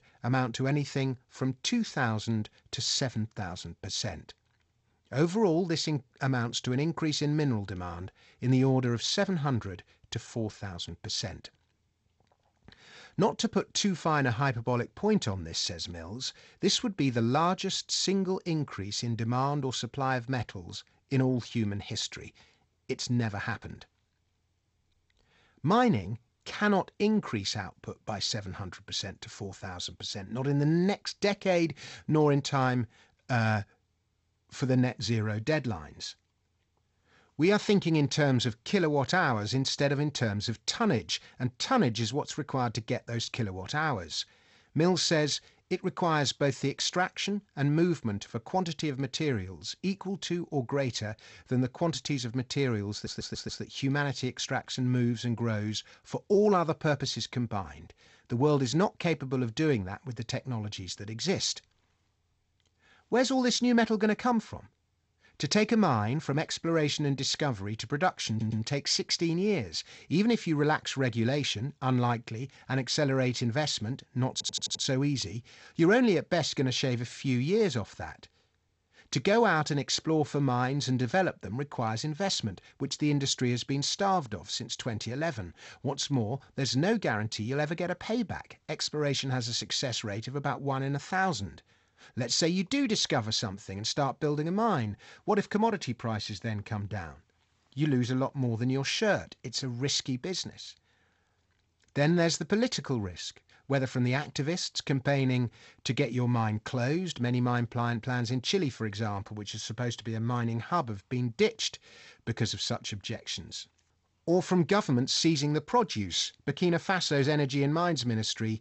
amount to anything from two thousand to seven thousand per cent. Overall, this in- amounts to an increase in mineral demand in the order of seven hundred to four thousand per cent. Not to put too fine a hyperbolic point on this, says Mills, this would be the largest single increase in demand or supply of metals in all human history, it's never happened. Mining cannot increase output by 700% to 4,000%, not in the next decade, nor in time uh, for the net zero deadlines. We are thinking in terms of kilowatt hours instead of in terms of tonnage, and tonnage is what's required to get those kilowatt hours. Mills says, It requires both the extraction and movement of a quantity of materials equal to or greater than the quantities of materials that humanity extracts and moves and grows for all other purposes combined. The world is not capable of doing that with the technologies that exist. Where's all this new metal going to come from? To take a mine from exploration and discovery to production takes 16 years. Even if you relax regulation, unlikely, and accelerate investment, not so easy, you're only at best going to shave a few years off that. To go out and explore for mines and develop them requires investment, which the industry has been starved of since 2011. What's more, there's no guarantee you'll ever get a payback. Exploration has a success rate of about one in a thousand. Let's say you do discover something and start building a mine. What if commodity prices then come down? You lose a lot more than your shirt. It's a risky business. Then there's the political risk, whether from the activists campaigning to get your mine closed. Many mine plant plans in Chile, for example, which is supposed to be a mining hub, have been ditched because of such objections. Or from governments seizing the produce. Burkina Faso's Energy and Mines Ministry